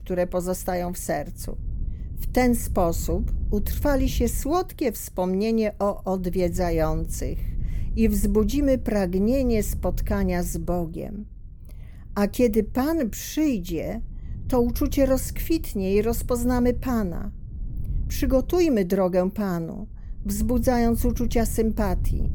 pozostają w sercu. W ten sposób utrwali się słodkie wspomnienie o odwiedzających i wzbudzimy pragnienie spotkania z Bogiem. A kiedy Pan przyjdzie, to uczucie rozkwitnie i rozpoznamy Pana. Przygotujmy drogę panu, wzbudzając uczucia sympatii.